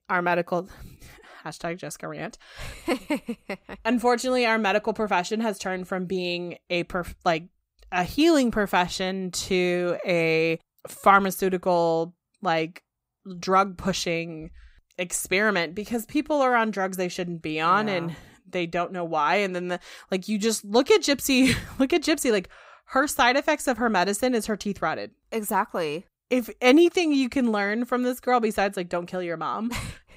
our medical hashtag jessica rant unfortunately our medical profession has turned from being a per like a healing profession to a pharmaceutical like Drug pushing experiment because people are on drugs they shouldn't be on yeah. and they don't know why. And then, the, like, you just look at Gypsy, look at Gypsy, like, her side effects of her medicine is her teeth rotted. Exactly. If anything you can learn from this girl, besides like, don't kill your mom,